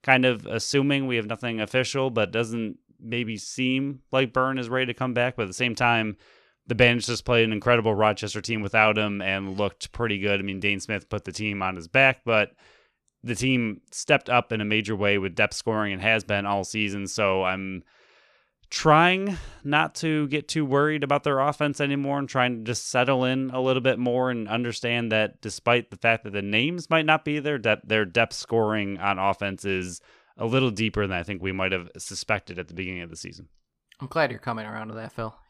kind of assuming we have nothing official, but doesn't maybe seem like Byrne is ready to come back. But at the same time, the band just played an incredible Rochester team without him and looked pretty good. I mean, Dane Smith put the team on his back, but the team stepped up in a major way with depth scoring and has been all season. So I'm trying not to get too worried about their offense anymore and trying to just settle in a little bit more and understand that, despite the fact that the names might not be there, that their depth scoring on offense is a little deeper than I think we might have suspected at the beginning of the season. I'm glad you're coming around to that, Phil.